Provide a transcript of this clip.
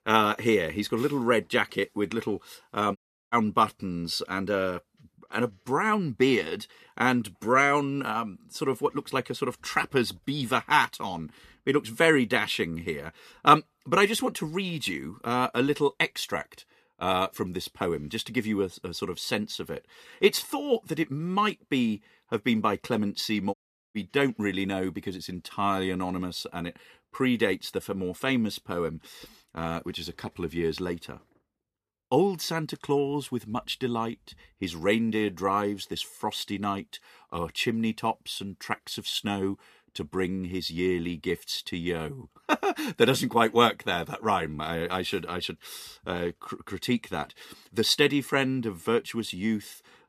here. He's got a little red jacket with little um, brown buttons and a and a brown beard and brown um, sort of what looks like a sort of trapper's beaver hat on. He looks very dashing here. Um, but I just want to read you uh, a little extract. Uh, from this poem, just to give you a, a sort of sense of it. It's thought that it might be have been by Clement Seymour, we don't really know because it's entirely anonymous and it predates the more famous poem, uh, which is a couple of years later. Old Santa Claus, with much delight, his reindeer drives this frosty night, o'er chimney tops and tracks of snow. To bring his yearly gifts to yo, that doesn't quite work there. That rhyme, I, I should, I should uh, cr- critique that. The steady friend of virtuous youth,